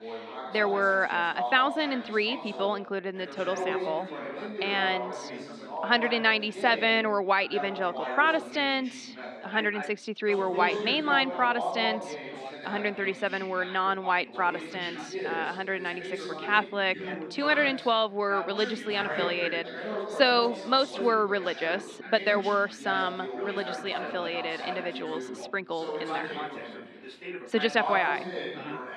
there were uh, 1,003 people included in the total sample, and 197 were white evangelical Protestant, 163 were white mainline Protestant. 137 were non white Protestant, uh, 196 were Catholic, 212 were religiously unaffiliated. So most were religious, but there were some religiously unaffiliated individuals sprinkled in there. So just FYI, mm-hmm.